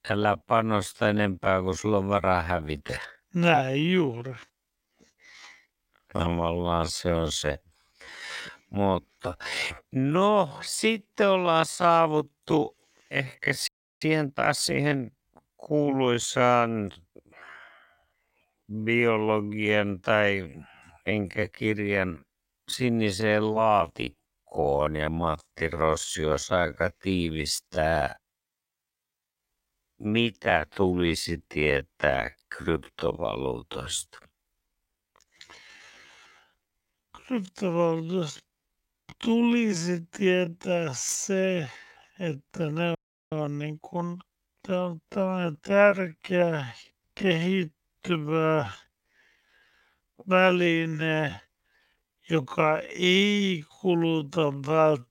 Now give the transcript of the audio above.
ja. älä panosta enempää, kun sulla on varaa hävitä. Näin juuri tavallaan se on se. Mutta, no sitten ollaan saavuttu ehkä siihen taas siihen kuuluisaan biologian tai enkä kirjan siniseen laatikkoon ja Matti Rossi osaa aika tiivistää, mitä tulisi tietää kryptovaluutoista. Kryptovaluutoista tulisi tietää se, että ne on, niin kuin, ne on tällainen tärkeä kehittyvä väline, joka ei kuluta